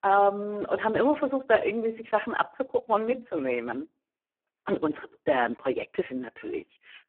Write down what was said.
ähm, und haben immer versucht, da irgendwie sich Sachen abzugucken und mitzunehmen. Und unsere äh, Projekte sind natürlich